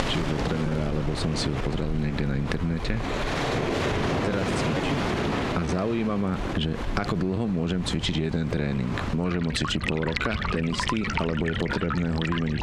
či už od trénera, alebo som si ho pozrel niekde na internete? a teraz cvičím. A zaujíma ma, že ako dlho môžem cvičiť jeden tréning. Môžem ho cvičiť pol roka, ten istý, alebo je potrebné ho vymeniť